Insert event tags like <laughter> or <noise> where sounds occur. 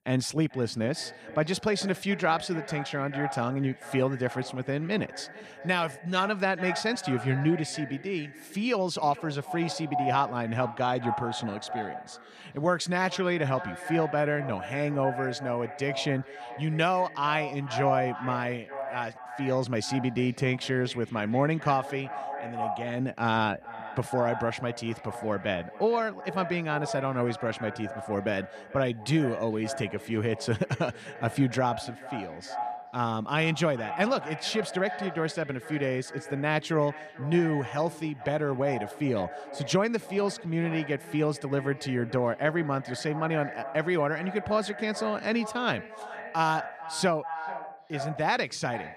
and sleeplessness by just placing a few drops of the tincture onto your tongue and you feel the difference within minutes. Now, if none of that makes sense to you, if you're new to CBD, Feels offers a free CBD hotline to help guide your personal experience. It works naturally to help you feel better, no hangovers, no addiction. You know, I enjoy my. Uh, feels, my CBD tinctures with my morning coffee. And then again, uh, before I brush my teeth before bed. Or if I'm being honest, I don't always brush my teeth before bed, but I do always take a few hits, <laughs> a few drops of feels. Um, I enjoy that. And look, it ships direct to your doorstep in a few days. It's the natural, new, healthy, better way to feel. So join the feels community, get feels delivered to your door every month. You'll save money on every order and you could pause or cancel anytime. Uh, so isn't that exciting